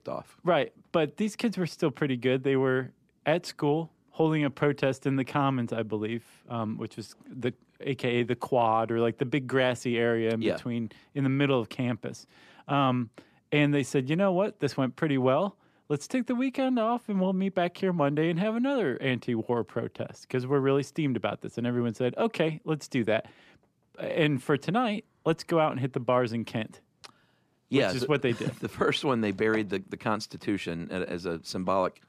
off. Right, but these kids were still pretty good. They were at school holding a protest in the Commons, I believe, um, which was the. Aka the quad or like the big grassy area in yeah. between in the middle of campus, um, and they said, you know what? This went pretty well. Let's take the weekend off and we'll meet back here Monday and have another anti-war protest because we're really steamed about this. And everyone said, okay, let's do that. And for tonight, let's go out and hit the bars in Kent. Which yeah, is the, what they did. The first one, they buried the, the Constitution as a symbolic